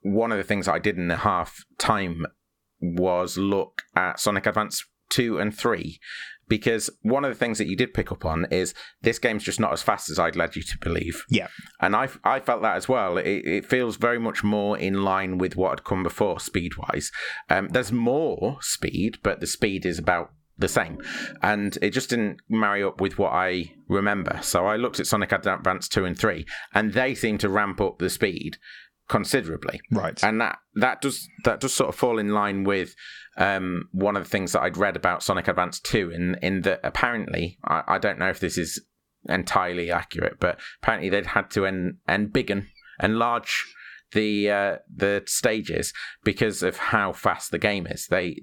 one of the things I did in the half time was look at Sonic Advance 2 and 3 because one of the things that you did pick up on is this game's just not as fast as I'd led you to believe. Yeah. And I, I felt that as well. It, it feels very much more in line with what had come before speed-wise. Um, there's more speed, but the speed is about the same. And it just didn't marry up with what I remember. So I looked at Sonic Advance 2 and 3 and they seem to ramp up the speed considerably right and that that does that does sort of fall in line with um one of the things that i'd read about sonic advance 2 in in that apparently i i don't know if this is entirely accurate but apparently they'd had to end and en- big enlarge the uh the stages because of how fast the game is they